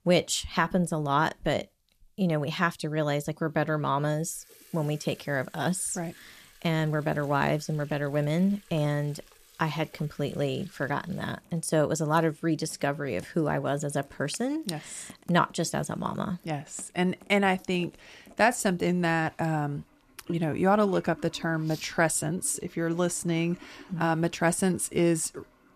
which happens a lot, but you know we have to realize like we're better mamas when we take care of us right and we're better wives and we're better women and i had completely forgotten that and so it was a lot of rediscovery of who i was as a person yes not just as a mama yes and and i think that's something that um you know you ought to look up the term matrescence if you're listening mm-hmm. uh, matrescence is